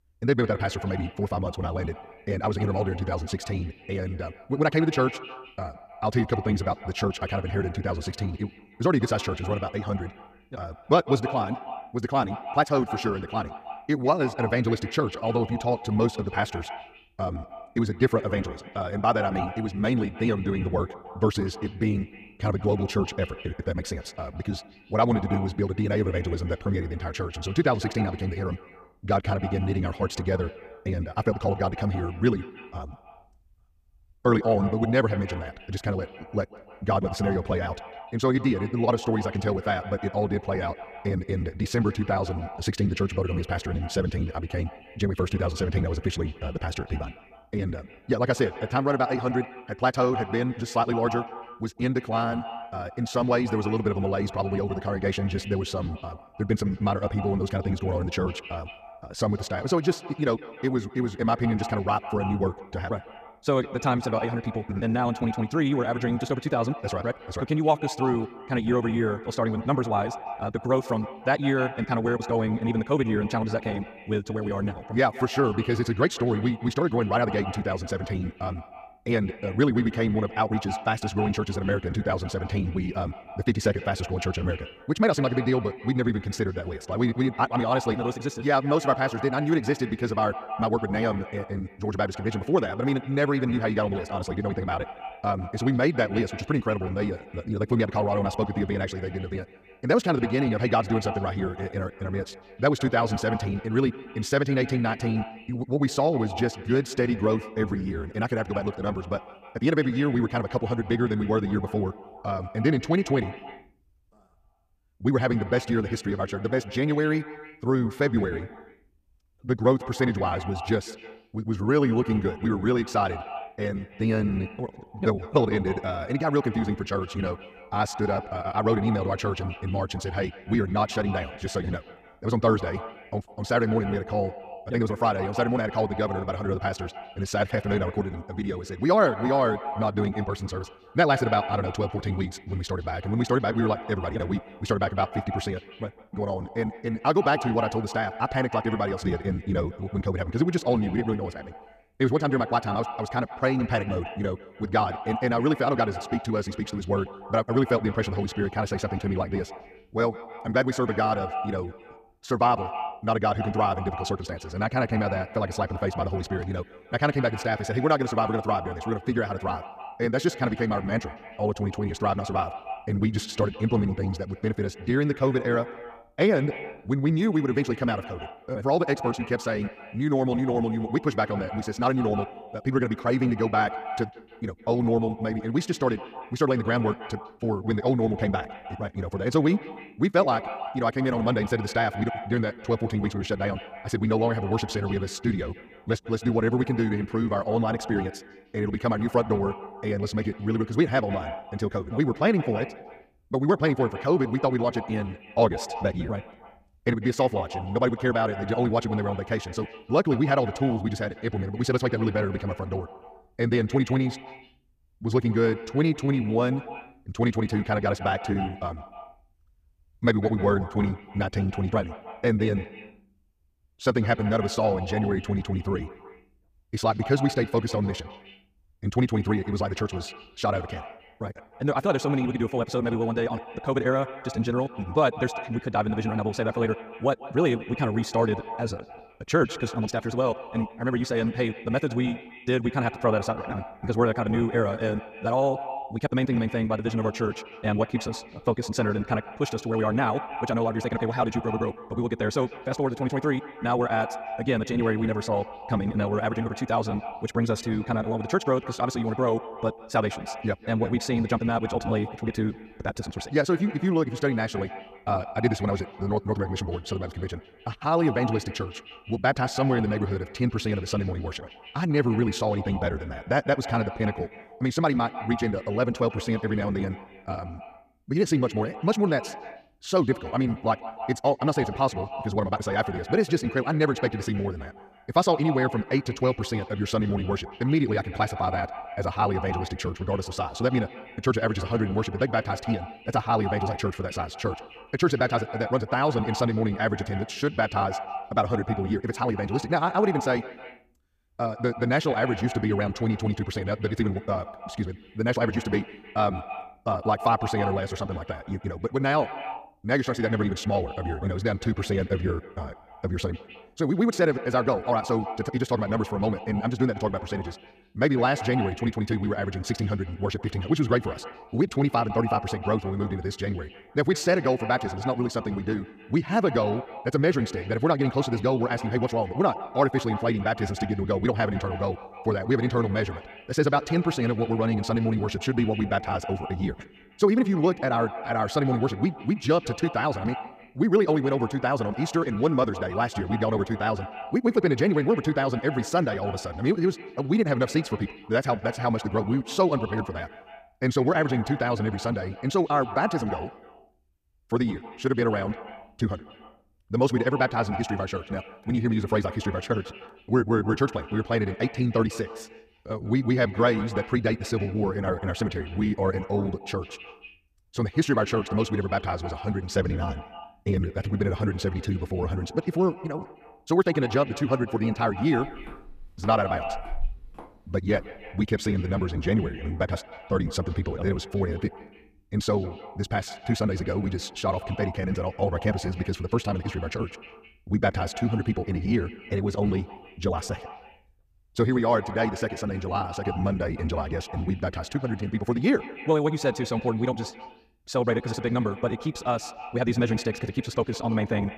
And they'd been without a pastor for maybe four or five months when I landed. And I was an interim all in 2016. And uh, w- when I came to the church, uh, I'll tell you a couple things about the church I kind of inherited in 2016. It was already a good sized church. It was run about 800, yep. uh, but was declined, was declining, plateaued for sure, and declining. It was an evangelistic church, although if you talk to most of the pastors, um, it was a different evangelism, uh, and by that I mean it was mainly them doing the work versus it being kind of a global church effort if that makes sense. Uh, because what I wanted to do was build a DNA of evangelism that permeated the entire church. And so in 2016 I became the interim. God kind of began knitting our hearts together and uh, I felt the call of God to come here really um, early on, but would never have mentioned that. I just kind of let let God let the scenario play out. And so it did. It, a lot of stories I can tell with that, but it all did play out. And in December 2016, the church voted on me as pastor. And in 17, I became January 1st, 2017. I was officially uh, the pastor at Peabody. And uh, yeah, like I said, at time run right about 800 had plateaued, had been just slightly larger, was in decline. Uh, in some ways, there was a little bit of a malaise, probably over the congregation. Just there was some, uh, there had been some minor upheaval and those kind of things going on in the church. Uh, uh, some with the staff, so it just, it, you know, it was, it was, in my opinion, just kind of ripe for a new work to happen. Right. So the time said about 800 people, mm-hmm. and now in 2023 we're averaging just over 2,000. That's right. Right. That's right. So Can you walk us through? Kind of year over year, starting with numbers wise, uh, the growth from that year and kind of where it was going and even the COVID year and challenges that came with to where we are now. From- yeah, for sure, because it's a great story. We we started growing right out of the gate in 2017. Um, and uh, really, we became one of outreach's fastest growing churches in America in 2017. We um, the 52nd fastest growing church in America. Which may not seem like a big deal, but we'd never even considered that list. Like we, we, I, I mean, honestly, no, the list existed. Yeah, most of our pastors didn't. I knew it existed because of our my work with Nam and, and Georgia Baptist Convention before that. But I mean, never even knew how you got on the list. Honestly, didn't know anything about it. Um, and so we made that list, which was pretty incredible. And they, uh, the, you know, they flew me out to Colorado and I spoke at the event. Actually, they did an event. And that was kind of the beginning of, hey, God's doing something right here in our in our midst. That was 2017, and really in 17, 18, 19, what we saw was just good, steady growth every year. And and I could have to go back and look at the numbers, but at the end of every year, we were kind of a couple hundred bigger than we were the year before. Um, and then in 2020 we were having the best year in the history of our church, the best january through february. the growth percentage-wise was just, was really looking good. we were really excited. and then the world ended. The yep. world ended uh, and it got real confusing for church. you know, i stood up, uh, i wrote an email to our church in, in march and said, hey, we are not shutting down. just so you know it was on thursday on On saturday morning we had a call i yep. think it was on a friday on saturday morning i had a call with the governor and about 100 other pastors and this saturday afternoon i recorded a video and said we are we are not doing in-person service and that lasted about i don't know 12 14 weeks when we started back and when we started back we were like everybody yep. you know we, we started back about 50% right Going on, and and I go back to what I told the staff. I panicked like everybody else did, and you know when COVID happened because it was just all new. We didn't really know what was happening. It was one time during my quiet time. I was I was kind of praying in panic mode, you know, with God, and and I really felt. I know God doesn't speak to us; He speaks through His Word, but I, I really felt the impression of the Holy Spirit kind of say something to me like this. Well, I'm glad we serve a God of you know survival not a god who can thrive in difficult circumstances and i kind of came out of that felt like a slap in the face by the holy spirit you know and i kind of came back to the staff and said hey we're not going to survive we're going to thrive during this we're going to figure out how to thrive and that's just kind of became our mantra all of 2020 is thrive not survive and we just started implementing things that would benefit us during the covid era and when we knew we would eventually come out of covid uh, right. for all the experts who kept saying new normal new normal new mo- we pushed back on that and we said it's not a new normal uh, people are going to be craving to go back to you know old normal maybe and we just started we started laying the groundwork to for when the old normal came back right you know for that and so we we felt like you know i came in on a monday and said to the staff we don't during that 12 14 weeks we were shut down i said we no longer have a worship center we have a studio Let's, let's do whatever we can do to improve our online experience and it'll become our new front door. And let's make it really, really, because we didn't have online until COVID. Nope. We were planning for right. it, but we weren't planning for it for COVID. We thought we'd launch it in August that year. Right. And it would be a soft launch and nobody would care about it. And they'd only watch it when they were on vacation. So luckily, we had all the tools, we just had it implemented. But we said, let's make that really better. It'll become our front door. And then 2020s was looking good. 2021 and 2022 kind of got us back to um, maybe what we were in 2019, 2020. And then something happened none of us saw in January 2023. It's like because we stayed focused on mission in 2023, it was like the church was. Shot out of a cannon, right? And there, I feel like there's so many we could do a full episode, maybe we'll one day on the COVID era, just in general. Mm-hmm. But there's we could dive in the vision right now, but we'll save that for later. What really we kind of restarted as a, a church because I'm on staff here as well, and I remember you saying, "Hey, the methods we did, we kind of have to throw that aside right now, because mm-hmm. we're in kind of a new era." And that all we kept the main thing, the main thing by the vision of our church. And what keeps us focused and centered, and kind of pushed us to where we are now, which I know a lot of you are thinking, okay, well, how did you grow, grow, grow? But we will get there. So fast forward to twenty twenty three. Now we're at again a January we never saw coming, and now we're averaging over two thousand, which brings us to kind of along with the church growth because obviously you want to grow, but salvations. Yeah, and what we've seen the jump in that, which ultimately, which we'll get to, the baptisms we're seeing. Yeah. So if you if you look if you study nationally. Uh, I did this when I was at the North, North American Mission Board, Southern Baptist Convention. A highly evangelistic church will baptize somewhere in the neighborhood of 10% of its Sunday morning worship. Right. I never really saw anything better than that. that. That was kind of the pinnacle. I mean, somebody might reach into 11, 12% every now and then, um, but you didn't see much more. Much more than that's so difficult. I mean, like it's all, I'm not saying it's impossible, because of what I'm about to say after this, but it's just incredible. I never expected to see more than that. Right. If I saw anywhere from eight to twelve percent of your Sunday morning worship, immediately I could classify that as a highly evangelistic church, regardless of size. So that means a, a church that averages hundred in worship, if they baptize ten, that's a highly evangelistic right. church for that size church. A church that baptizes that runs a thousand in Sunday morning average attendance should baptize about 100 people a year if it's highly evangelistic now i, I would even say uh, the the national average used to be around 20 22% now that it's even uh excuse me the national average used to be um, uh, like 5% or less or something like that you, you know but, but now now you're starting to see that number even smaller of your right. you know it's down 2% of your uh, of your same so we, we would set it as our goal all right so to t- you just talk about numbers for a moment, and I'm just doing that to talk about percentages. Maybe last January 2022, we were averaging 1,600 and worship 1,500, which was great for us. We had 25 and 35% growth when we moved into this January. Now, if we'd set a goal for baptism, it's not really something we do. We have a goal that's a measuring stick, that if we're not getting close to this goal, we're asking, hey, what's wrong? But we're not artificially inflating baptisms to get to a goal, we don't have an internal goal for that. We have an internal measurement that says about 10% of what we're running in Sunday morning worship should be what we baptize over a year. so even if you looked at our, at our Sunday morning worship, we, we jumped to 2000. I mean, we really only went over 2000 on Easter and one mother's day last year, we'd gone over 2000. We, we flip into January and we're over 2000 every Sunday, all of a sudden, I mean, it, it was, uh, we didn't have enough seats for people. That's how that's how much the grow. We were so unprepared for that, and so we're averaging two thousand every Sunday. And so our baptism goal for the year should have been around two hundred, the most we'd ever baptized in the history of our church. Now, when you hear me use a phrase like "history of our church," we're we're we're a church plant. We were planted in eighteen thirty six. Uh, we we have graves that predate the civil war in our in our cemetery we are an old church so in the history of our church the most we'd ever baptized was 179 and i think we've been at 172 before 100 170. but if we're you know so we're thinking a jump to 200 for the entire year is not out of bounds. but yet we kept seeing the numbers in January i mean we baptized 30-something people, and it was 40. And, and so this past two Sundays ago, we just shot off confetti cannons at all, all of our campuses because for the first time in the history of our church, we baptized 200 people in a year, and it was only July 2nd. So here we are today, the second Sunday in July, second Monday in July, I guess, and we baptized 210 people for the year. Well, and what you said, too, is so important. We don't just celebrate it because it's a big number but it keeps us we have these measuring sticks because it keeps us focused on the main thing and